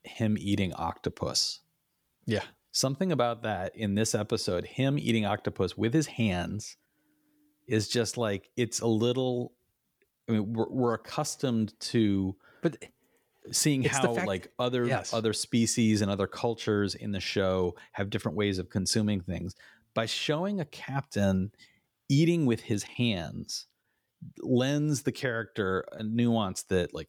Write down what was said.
him eating octopus. Yeah. Something about that in this episode, him eating octopus with his hands is just like it's a little I mean we're, we're accustomed to but seeing how like that, other yes. other species and other cultures in the show have different ways of consuming things by showing a captain eating with his hands Lends the character a nuance that,